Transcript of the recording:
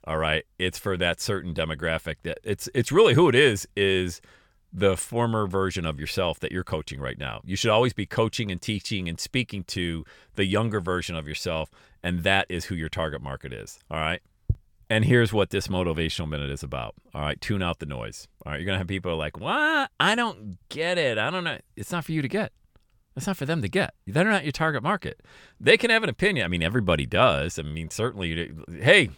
all right? It's for that certain demographic that it's it's really who it is is the former version of yourself that you're coaching right now you should always be coaching and teaching and speaking to the younger version of yourself and that is who your target market is all right and here's what this motivational minute is about all right tune out the noise all right you're gonna have people are like what i don't get it i don't know it's not for you to get it's not for them to get they're not your target market they can have an opinion i mean everybody does i mean certainly hey